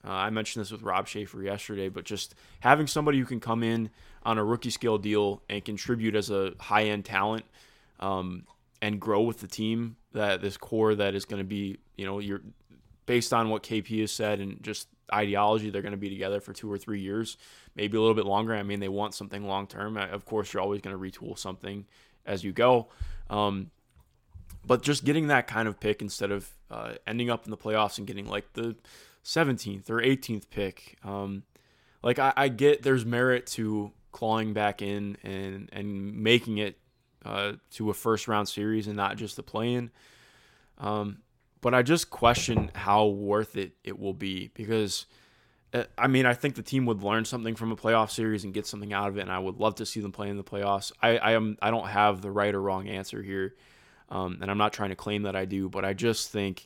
uh, I mentioned this with Rob Schaefer yesterday, but just having somebody who can come in on a rookie scale deal and contribute as a high end talent um, and grow with the team that this core that is going to be, you know, you're, based on what KP has said and just ideology, they're going to be together for two or three years, maybe a little bit longer. I mean, they want something long term. Of course, you're always going to retool something as you go. Um, but just getting that kind of pick instead of uh, ending up in the playoffs and getting like the 17th or 18th pick. Um, like, I, I get there's merit to clawing back in and, and making it uh, to a first round series and not just the play in. Um, but I just question how worth it it will be because, I mean, I think the team would learn something from a playoff series and get something out of it. And I would love to see them play in the playoffs. I, I, am, I don't have the right or wrong answer here. Um, and I'm not trying to claim that I do, but I just think